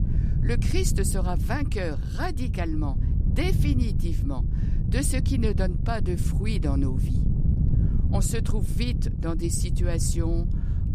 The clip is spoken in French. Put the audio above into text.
Le Christ sera vainqueur radicalement, définitivement, de ce qui ne donne pas de fruit dans nos vies. On se trouve vite dans des situations,